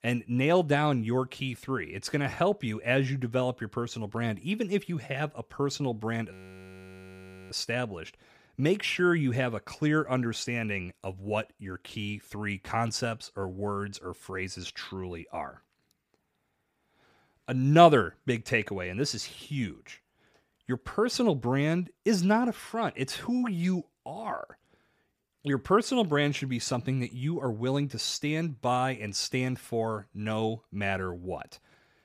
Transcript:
and nail down your key three. It's going to help you as you develop your personal brand. Even if you have a personal brand established, make sure you have a clear understanding of what your key three concepts or words or phrases truly are. Another big takeaway, and this is huge. Your personal brand is not a front. It's who you are. Your personal brand should be something that you are willing to stand by and stand for no matter what.